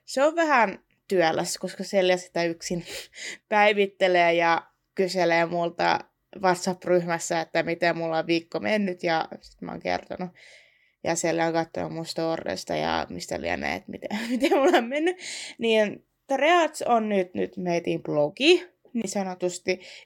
se on vähän työläs, koska Selja sitä yksin päivittelee ja kyselee multa WhatsApp-ryhmässä, että miten mulla on viikko mennyt ja sitten mä oon kertonut. Ja Selja on katsonut ordesta ja mistä liian näet, että miten, miten, mulla on mennyt. Niin on nyt, nyt meitin blogi, niin sanotusti,